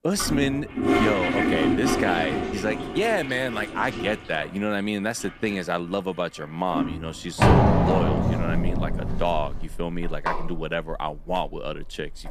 Usman. Yo, okay. This guy, he's like, yeah, man. Like, I get that. You know what I mean? And that's the thing is, I love about your mom. You know, she's so loyal. You know what I mean? Like a dog. You feel me? Like I can do whatever I want with other chicks.